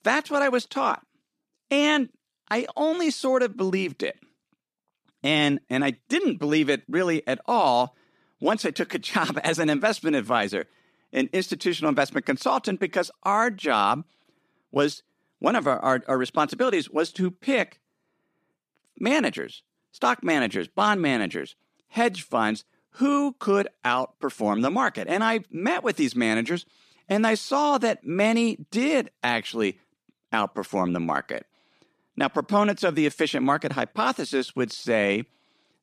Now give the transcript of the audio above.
That's what I was taught. And I only sort of believed it and and I didn't believe it really at all once I took a job as an investment advisor an institutional investment consultant because our job was one of our, our, our responsibilities was to pick managers stock managers bond managers hedge funds who could outperform the market and i met with these managers and i saw that many did actually outperform the market now proponents of the efficient market hypothesis would say